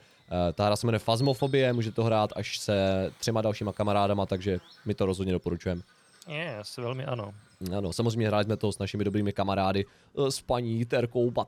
ta hra se Fazmofobie, může to hrát až se třema dalšíma kamarády takže mi to rozhodně doporučujeme. Yes, velmi ano. Ano, samozřejmě hráli to s našimi dobrými kamarády s paní Terkou